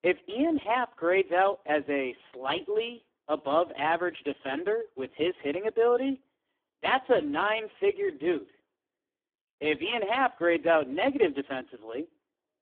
If Ian Hap grades out as a slightly above average defender with his hitting ability, that's a nine figure dude. If Ian Hap grades out negative defensively